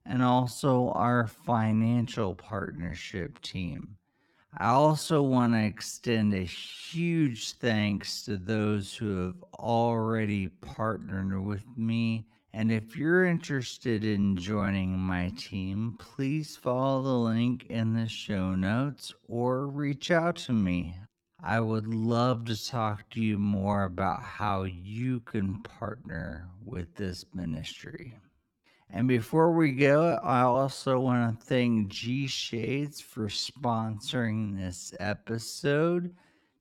and also our financial partnership team. I also want to extend a huge thanks to those who have already partnered with me. And if you're interested in joining my team, please follow the link in the show notes or reach out to me. I would love to talk to you more about how you can partner with this ministry. And before we go, I also want to thank G Shades for sponsoring this episode.